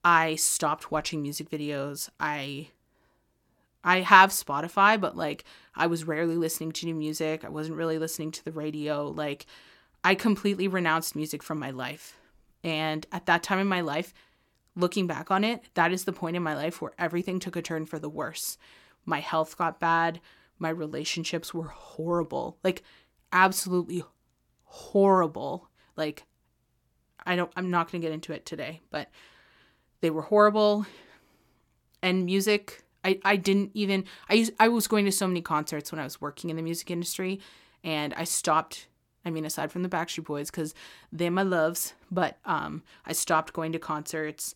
i stopped watching music videos i I have Spotify, but like I was rarely listening to new music. I wasn't really listening to the radio. Like I completely renounced music from my life. And at that time in my life, looking back on it, that is the point in my life where everything took a turn for the worse. My health got bad. My relationships were horrible like, absolutely horrible. Like, I don't, I'm not going to get into it today, but they were horrible. And music. I, I didn't even. I I was going to so many concerts when I was working in the music industry, and I stopped. I mean, aside from the Backstreet Boys, because they're my loves, but um, I stopped going to concerts.